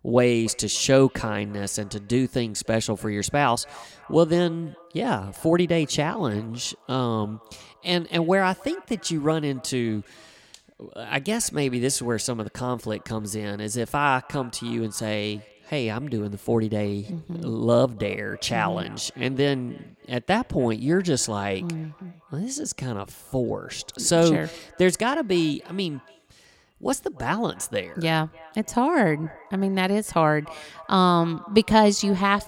ways to show kindness and to do things special for your spouse, well then, yeah, 40 day challenge um, and and where I think that you run into, I guess maybe this is where some of the conflict comes in is if I come to you and say, hey i'm doing the 40 day mm-hmm. love dare challenge mm-hmm. and then at that point you're just like mm-hmm. well, this is kind of forced so sure. there's got to be i mean what's the balance there yeah it's hard i mean that is hard um, because you have